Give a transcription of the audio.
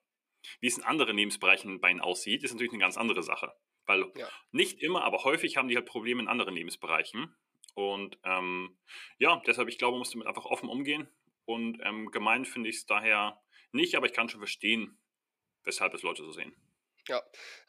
Wie es in anderen Lebensbereichen bei ihnen aussieht, ist natürlich eine ganz andere Sache. Weil ja. nicht immer, aber häufig haben die halt Probleme in anderen Lebensbereichen. Und ähm, ja, deshalb, ich glaube, man muss damit einfach offen umgehen. Und ähm, gemein finde ich es daher nicht, aber ich kann schon verstehen weshalb es Leute so sehen. Ja,